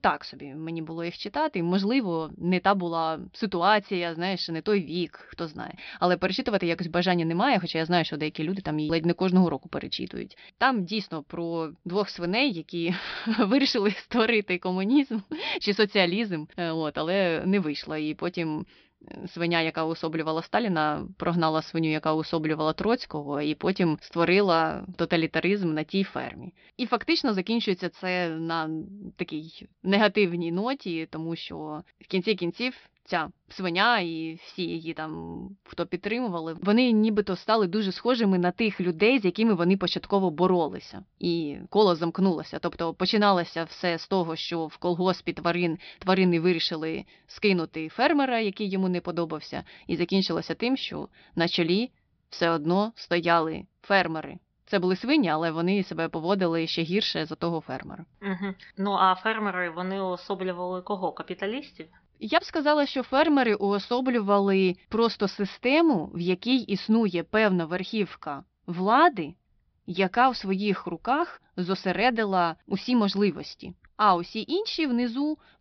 так собі мені було їх читати. Можливо, не та була ситуація, знаєш, не той вік, хто знає. Але перечитувати якось бажання немає. Хоча я знаю, що деякі люди там її ледь не кожного року перечитують. Там дійсно про двох свиней, які вирішили створити комунізм чи соціалізм, от але не вийшло. І потім. Свиня, яка особлювала Сталіна, прогнала свиню, яка особлювала Троцького, і потім створила тоталітаризм на тій фермі. І фактично закінчується це на такій негативній ноті, тому що в кінці кінців. Ця свиня і всі її там хто підтримували, вони нібито стали дуже схожими на тих людей, з якими вони початково боролися, і коло замкнулося. Тобто починалося все з того, що в колгоспі тварин тварини вирішили скинути фермера, який йому не подобався, і закінчилося тим, що на чолі все одно стояли фермери. Це були свині, але вони себе поводили ще гірше за того фермера. Угу. Ну а фермери вони особлювали кого? Капіталістів? Я б сказала, що фермери уособлювали просто систему, в якій існує певна верхівка влади, яка в своїх руках зосередила усі можливості, а усі інші внизу